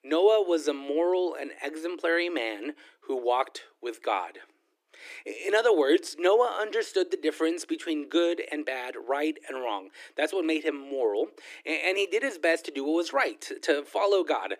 Noah was a moral and exemplary man who walked with God. In other words, Noah understood the difference between good and bad, right and wrong. That's what made him moral. And he did his best to do what was right, to follow God.